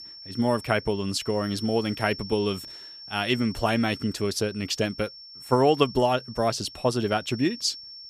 he's more of capable of scoring he's more than capable of uh, even playmaking to a certain extent but for all the Bl- bryce's positive attributes